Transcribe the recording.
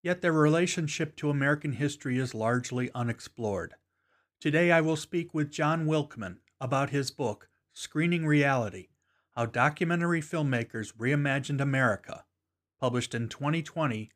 Yet their relationship to American history is largely unexplored. Today, I will speak with John Wilkman about his book, Screening Reality How Documentary Filmmakers Reimagined America, published in 2020